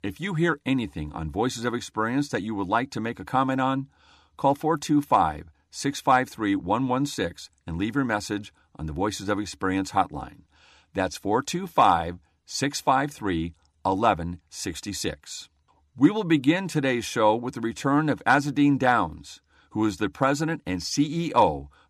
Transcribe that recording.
If you hear anything on Voices of Experience that you would like to make a comment on, call 425 425- 653 116 and leave your message on the Voices of Experience hotline. That's 425 653 1166. We will begin today's show with the return of Azadine Downs, who is the President and CEO